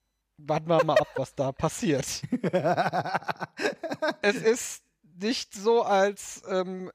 Warten wir mal ab, was da passiert. es ist. Nicht so, als ähm,